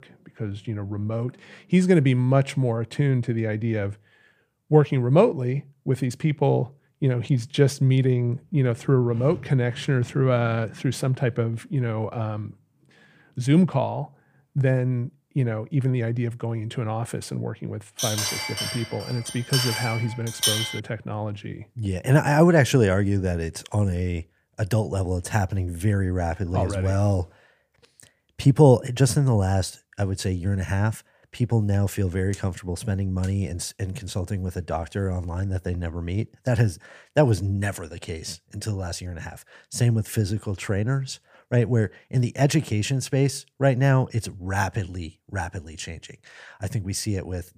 because you know remote he's going to be much more attuned to the idea of working remotely with these people you know he's just meeting you know through a remote connection or through a through some type of you know um zoom call then you know, even the idea of going into an office and working with five or six different people, and it's because of how he's been exposed to the technology. Yeah, and I would actually argue that it's on a adult level; it's happening very rapidly Already. as well. People just in the last, I would say, year and a half, people now feel very comfortable spending money and and consulting with a doctor online that they never meet. That has that was never the case until the last year and a half. Same with physical trainers. Right where in the education space right now, it's rapidly, rapidly changing. I think we see it with